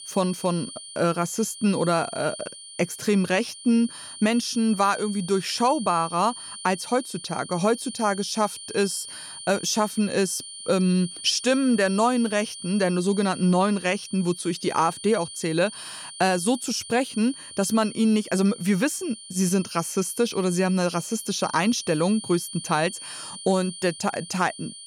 von, von äh, rassisten oder äh, extrem rechten Menschen war irgendwie durchschaubarer als heutzutage. Heutzutage schafft es, äh, schaffen es Stimmen der neuen Rechten, der sogenannten neuen Rechten, wozu ich die AfD auch zähle, so zu sprechen, dass man ihnen nicht, also wir wissen, sie sind rassistisch oder sie haben eine rassistische Einstellung größtenteils und